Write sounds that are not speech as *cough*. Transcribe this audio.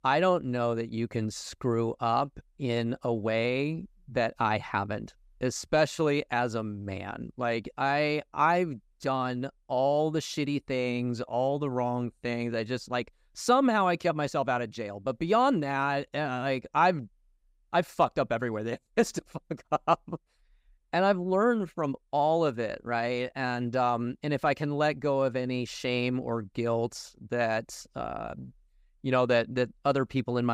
I don't know that you can screw up in a way that I haven't, especially as a man. Like I I've done all the shitty things, all the wrong things. I just like somehow I kept myself out of jail. But beyond that, like I've I've fucked up everywhere there is to fuck up. *laughs* And I've learned from all of it, right? And um, and if I can let go of any shame or guilt that, uh, you know, that that other people in